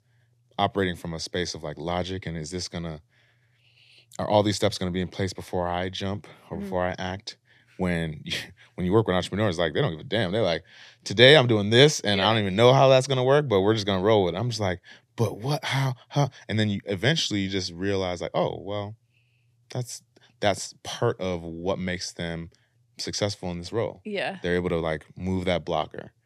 Operating from a space of like logic, and is this gonna? Are all these steps gonna be in place before I jump or mm-hmm. before I act? When you, when you work with entrepreneurs, like they don't give a damn. They're like, today I'm doing this, and yeah. I don't even know how that's gonna work, but we're just gonna roll with it. I'm just like, but what? How? How? Huh? And then you eventually you just realize, like, oh, well, that's that's part of what makes them successful in this role. Yeah, they're able to like move that blocker,